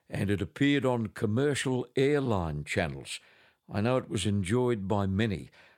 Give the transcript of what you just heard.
and it appeared on commercial airline channels. I know it was enjoyed by many